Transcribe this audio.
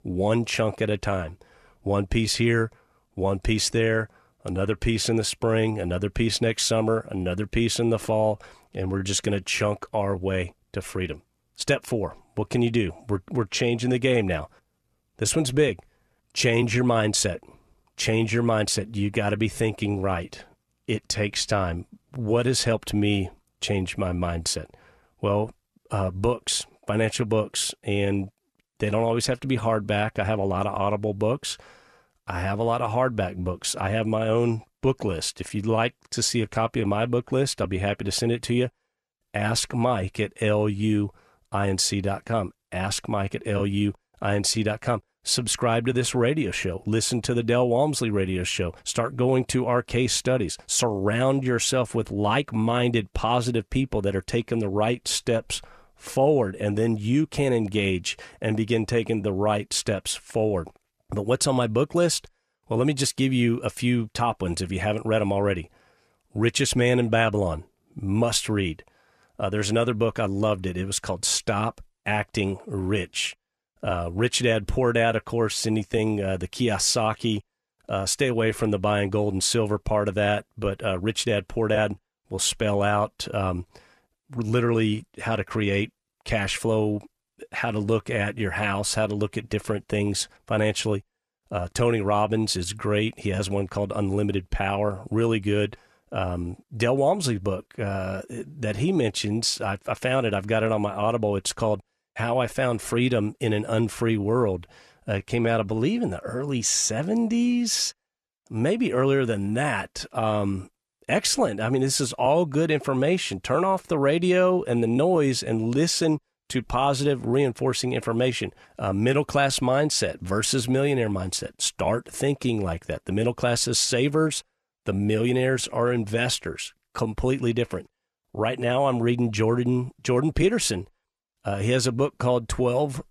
one chunk at a time. One piece here, one piece there, another piece in the spring, another piece next summer, another piece in the fall, and we're just going to chunk our way to freedom. Step four what can you do? We're, we're changing the game now. This one's big. Change your mindset. Change your mindset. You got to be thinking right. It takes time. What has helped me change my mindset? Well, uh, books, financial books, and they don't always have to be hardback. I have a lot of Audible books. I have a lot of hardback books. I have my own book list. If you'd like to see a copy of my book list, I'll be happy to send it to you. Ask Mike at L U I N C dot com. Ask Mike at L U I N C dot com subscribe to this radio show listen to the Dell Walmsley radio show start going to our case studies surround yourself with like-minded positive people that are taking the right steps forward and then you can engage and begin taking the right steps forward but what's on my book list well let me just give you a few top ones if you haven't read them already richest man in babylon must read uh, there's another book i loved it it was called stop acting rich uh, rich dad poor dad of course anything uh, the kiyosaki uh, stay away from the buying gold and silver part of that but uh, rich dad poor dad will spell out um, literally how to create cash flow how to look at your house how to look at different things financially uh, tony robbins is great he has one called unlimited power really good um, dell walmsley book uh, that he mentions I, I found it i've got it on my audible it's called how I Found Freedom in an Unfree World uh, came out, I believe, in the early '70s, maybe earlier than that. Um, excellent. I mean, this is all good information. Turn off the radio and the noise, and listen to positive, reinforcing information. Uh, middle class mindset versus millionaire mindset. Start thinking like that. The middle class is savers; the millionaires are investors. Completely different. Right now, I'm reading Jordan Jordan Peterson. Uh, he has a book called Twelve